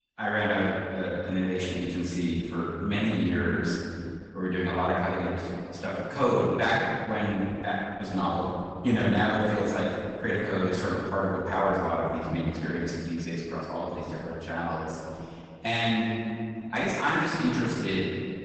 I ran a, a, an innovation agency for many years. Where we're doing a lot of cutting edge stuff with code back when that was novel. You know, now it feels like creative code is sort of part of what powers a lot of these main experiences these days across all of these different channels. And I guess I'm just interested